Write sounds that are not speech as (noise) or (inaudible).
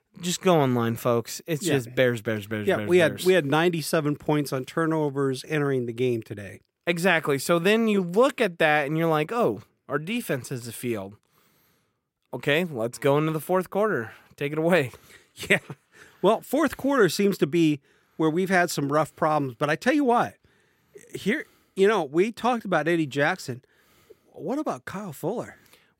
Just go online, folks. It's yeah. just Bears, Bears, Bears. Yeah, bears, we bears. had we had ninety-seven points on turnovers entering the game today. Exactly. So then you look at that and you're like, oh, our defense is a field. Okay, let's go into the fourth quarter take it away (laughs) yeah well fourth quarter seems to be where we've had some rough problems but i tell you what here you know we talked about eddie jackson what about kyle fuller